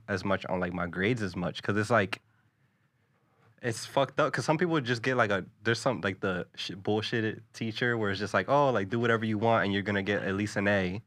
as much on like my grades as much cuz it's like it's fucked up cuz some people just get like a there's some like the sh- bullshit teacher where it's just like oh like do whatever you want and you're going to get at least an A.